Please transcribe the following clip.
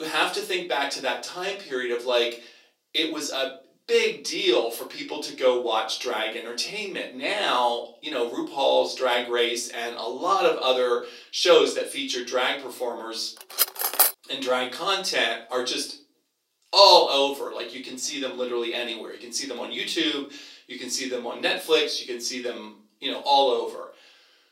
have to think back to that time period of like it was a big deal for people to go watch drag entertainment. Now, you know, RuPaul's Drag Race and a lot of other shows that feature drag performers and drag content are just all over. Like you can see them literally anywhere. You can see them on YouTube, you can see them on Netflix, you can see them, you know, all over.